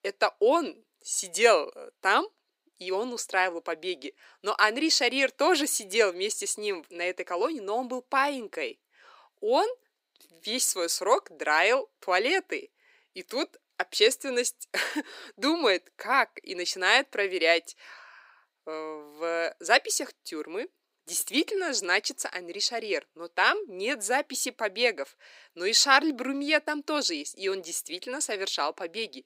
это он сидел там, и он устраивал побеги. Но Анри Шарир тоже сидел вместе с ним на этой колонии, но он был паинькой. Он весь свой срок драил туалеты. И тут общественность думает, как, и начинает проверять. В записях тюрьмы Действительно значится Анри Шарьер, но там нет записи побегов. Но и Шарль Брумье там тоже есть, и он действительно совершал побеги.